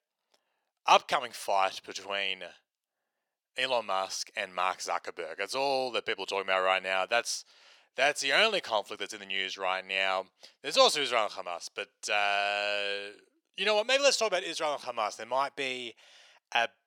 upcoming fight between Elon Musk and Mark Zuckerberg. That's all that people are talking about right now. That's. That's the only conflict that's in the news right now. There's also Israel and Hamas, but uh, you know what? Maybe let's talk about Israel and Hamas. There might be a